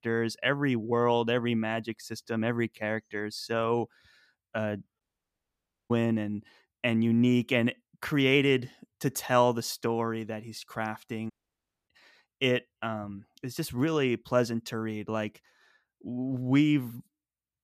every world, every magic system, every character is so uh genuine and and unique and created to tell the story that he's crafting it um is just really pleasant to read. Like